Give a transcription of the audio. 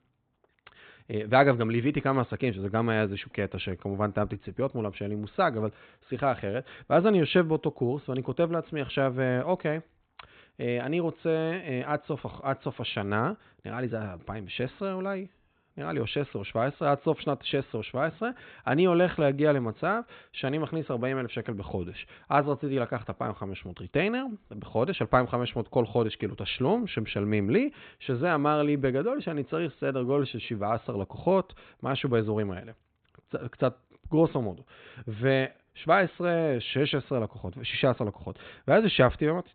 ואגב, גם ליוויתי כמה עסקים, שזה גם היה איזשהו קטע שכמובן טעם ציפיות מולם, שאין לי מושג, אבל שיחה אחרת. ואז אני יושב באותו קורס ואני כותב לעצמי עכשיו, אוקיי, אני רוצה עד סוף, עד סוף השנה, נראה לי זה היה נראה לי או 16 או 17, עד סוף שנת 16 או 17, אני הולך להגיע למצב שאני מכניס 40 אלף שקל בחודש. אז רציתי לקחת 2,500 ריטיינר בחודש, 2,500 כל חודש כאילו תשלום שמשלמים לי, שזה אמר לי בגדול שאני צריך סדר גודל של 17 לקוחות, משהו באזורים האלה. קצת, קצת גרוסו מודו. 17-16 לקוחות, 16 לקוחות. ואז ישבתי ואמרתי,